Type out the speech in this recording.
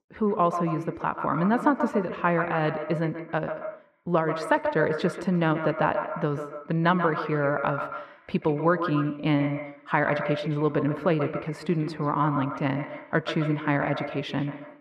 who also use the platform. And that's not to say that higher ed isn't a large sector. It's just to note that that those the number here of people working in higher education is a little bit inflated because students who are on LinkedIn are choosing higher education